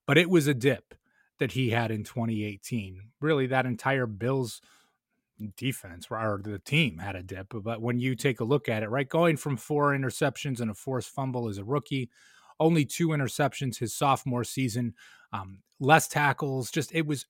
but it was a dip that he had in 2018. Really, that entire Bills defense or the team had a dip. But when you take a look at it, right, going from four interceptions and a forced fumble as a rookie, only two interceptions his sophomore season, um, less tackles, just it was.